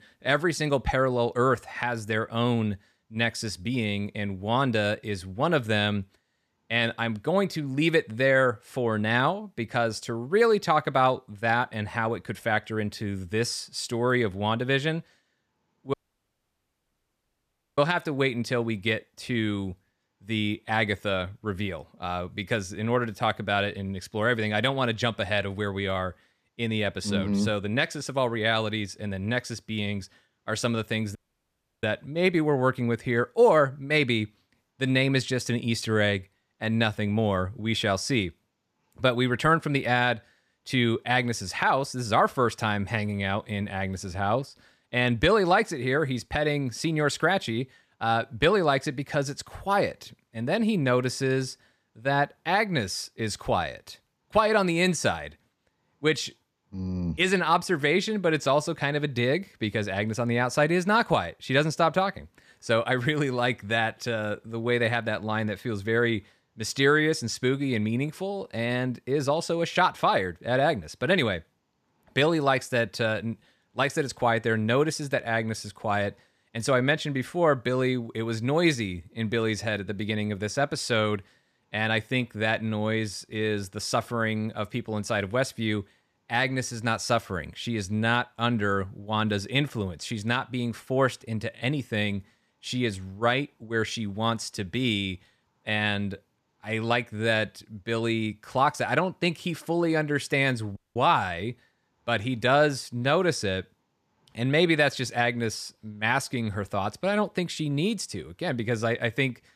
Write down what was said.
every single parallel Earth has their own Nexus being. And Wanda is one of them. And I'm going to leave it there for now because to really talk about that and how it could factor into this story of WandaVision. We'll have to wait until we get to the Agatha reveal uh, because, in order to talk about it and explore everything, I don't want to jump ahead of where we are in the episode. Mm-hmm. So, the Nexus of All Realities and the Nexus Beings are some of the things that maybe we're working with here, or maybe the name is just an Easter egg and nothing more. We shall see. But we return from the ad to Agnes's house. This is our first time hanging out in Agnes's house. And Billy likes it here. He's petting Senior Scratchy. Uh, Billy likes it because it's quiet, and then he notices that Agnes is quiet, quiet on the inside, which mm. is an observation, but it's also kind of a dig because Agnes on the outside is not quiet; she doesn't stop talking. So I really like that uh, the way they have that line that feels very mysterious and spooky and meaningful, and is also a shot fired at Agnes. But anyway, Billy likes that uh, likes that it's quiet there. Notices that Agnes is quiet. And so I mentioned before, Billy, it was noisy in Billy's head at the beginning of this episode. And I think that noise is the suffering of people inside of Westview. Agnes is not suffering. She is not under Wanda's influence. She's not being forced into anything. She is right where she wants to be. And I like that Billy clocks it. I don't think he fully understands why, but he does notice it. And maybe that's just Agnes masking her thoughts, but I don't think she needs to again, because I, I think